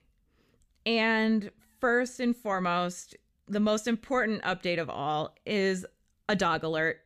And first and foremost, the most important update of all is a dog alert.